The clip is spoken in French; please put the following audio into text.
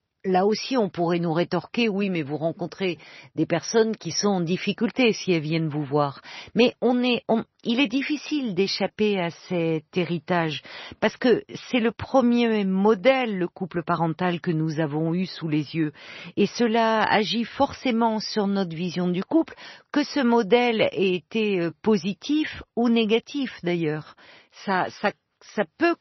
Là aussi, on pourrait nous rétorquer, oui, mais vous rencontrez des personnes qui sont en difficulté si elles viennent vous voir. Mais on est, on, il est difficile d'échapper à cet héritage, parce que c'est le premier modèle, le couple parental, que nous avons eu sous les yeux. Et cela agit forcément sur notre vision du couple, que ce modèle ait été positif ou négatif d'ailleurs. Ça, ça, ça peut